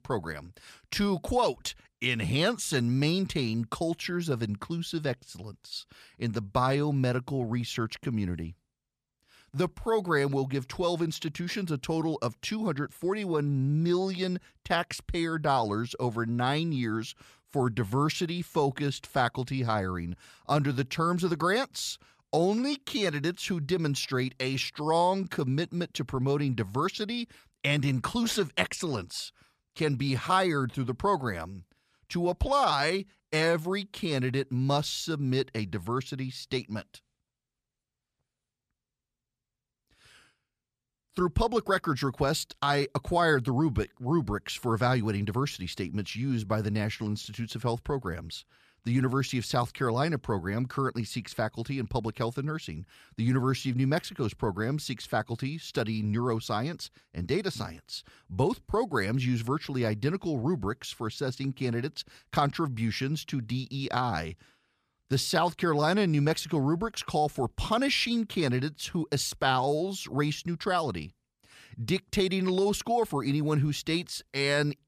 program to quote enhance and maintain cultures of inclusive excellence in the biomedical research community the program will give 12 institutions a total of 241 million taxpayer dollars over 9 years for diversity focused faculty hiring under the terms of the grants only candidates who demonstrate a strong commitment to promoting diversity and inclusive excellence can be hired through the program. To apply, every candidate must submit a diversity statement. Through public records request, I acquired the rubric, rubrics for evaluating diversity statements used by the National Institutes of Health programs. The University of South Carolina program currently seeks faculty in public health and nursing. The University of New Mexico's program seeks faculty studying neuroscience and data science. Both programs use virtually identical rubrics for assessing candidates' contributions to DEI. The South Carolina and New Mexico rubrics call for punishing candidates who espouse race neutrality. Dictating a low score for anyone who states an